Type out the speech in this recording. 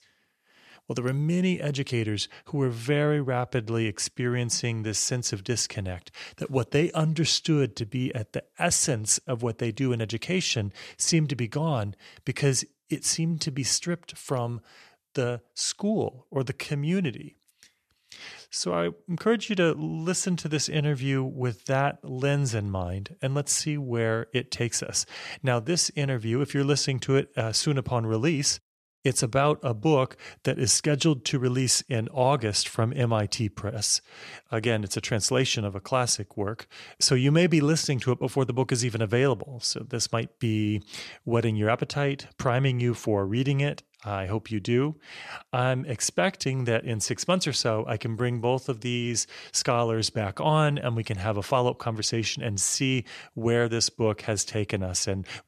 Well, there were many educators who were very rapidly experiencing this sense of disconnect that what they understood to be at the essence of what they do in education seemed to be gone because it seemed to be stripped from the school or the community. So, I encourage you to listen to this interview with that lens in mind, and let's see where it takes us. Now, this interview, if you're listening to it uh, soon upon release, it's about a book that is scheduled to release in August from MIT Press. Again, it's a translation of a classic work. So, you may be listening to it before the book is even available. So, this might be whetting your appetite, priming you for reading it. I hope you do. I'm expecting that in six months or so, I can bring both of these scholars back on, and we can have a follow-up conversation and see where this book has taken us and